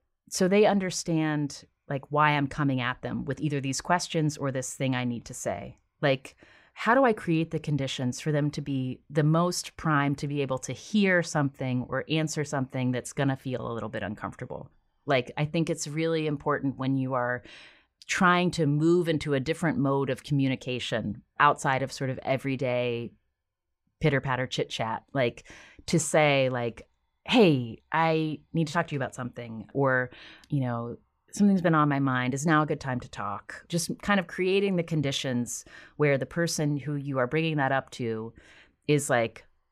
so they understand like why i'm coming at them with either these questions or this thing i need to say like how do i create the conditions for them to be the most primed to be able to hear something or answer something that's gonna feel a little bit uncomfortable like i think it's really important when you are trying to move into a different mode of communication outside of sort of everyday pitter-patter chit-chat like to say like hey i need to talk to you about something or you know something's been on my mind is now a good time to talk just kind of creating the conditions where the person who you are bringing that up to is like